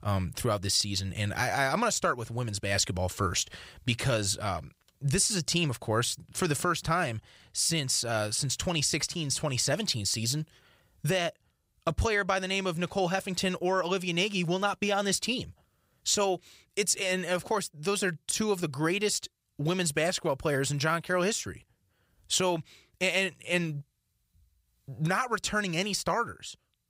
um, throughout this season. And I, I, I'm going to start with women's basketball first because. Um, this is a team, of course, for the first time since, uh, since 2016 2017 season, that a player by the name of Nicole Heffington or Olivia Nagy will not be on this team. So it's, and of course, those are two of the greatest women's basketball players in John Carroll history. So, and and not returning any starters.